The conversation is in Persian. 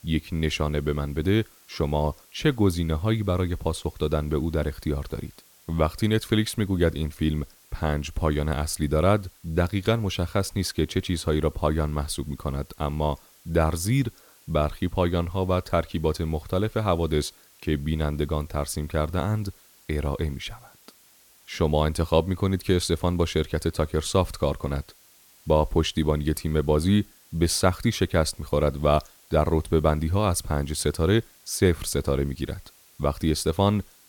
یک نشانه به من بده شما چه گزینه هایی برای پاسخ دادن به او در اختیار دارید. وقتی نتفلیکس میگوید این فیلم پنج پایان اصلی دارد دقیقا مشخص نیست که چه چیزهایی را پایان محسوب می کند اما در زیر برخی پایان ها و ترکیبات مختلف حوادث که بینندگان ترسیم کرده اند ارائه می شود. شما انتخاب می کنید که استفان با شرکت تاکر سافت کار کند. با پشتیبانی تیم بازی به سختی شکست می خورد و در رتبه بندی ها از پنج ستاره صفر ستاره می گیرد. وقتی استفان